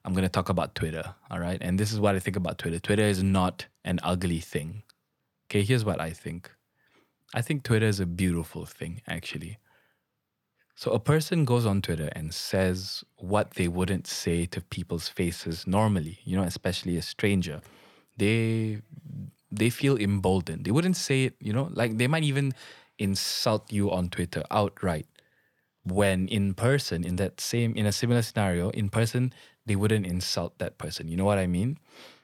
I'm gonna talk about Twitter. All right. And this is what I think about Twitter. Twitter is not an ugly thing. Okay. Here's what I think. I think Twitter is a beautiful thing, actually. So a person goes on Twitter and says what they wouldn't say to people's faces normally, you know, especially a stranger. They they feel emboldened. They wouldn't say it, you know, like they might even insult you on Twitter outright. When in person in that same in a similar scenario, in person, they wouldn't insult that person. You know what I mean?